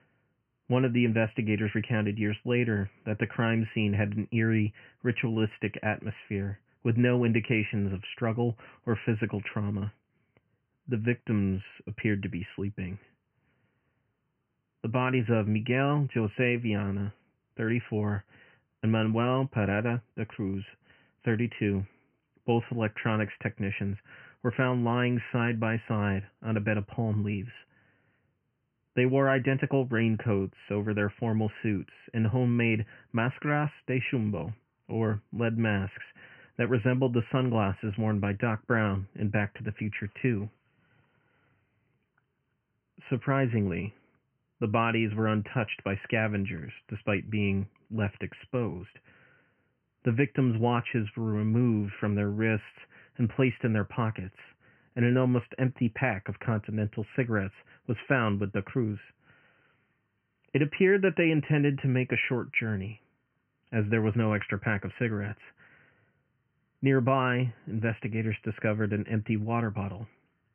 One of the investigators recounted years later that the crime scene had an eerie ritualistic atmosphere with no indications of struggle or physical trauma. The victims appeared to be sleeping. The bodies of Miguel Jose Viana, 34, and Manuel Parada de Cruz, 32, both electronics technicians, were found lying side by side on a bed of palm leaves. They wore identical raincoats over their formal suits and homemade mascaras de chumbo, or lead masks that resembled the sunglasses worn by Doc Brown in Back to the Future too. Surprisingly, the bodies were untouched by scavengers despite being left exposed. The victims' watches were removed from their wrists and placed in their pockets. And an almost empty pack of continental cigarettes was found with the crews. It appeared that they intended to make a short journey, as there was no extra pack of cigarettes. Nearby, investigators discovered an empty water bottle,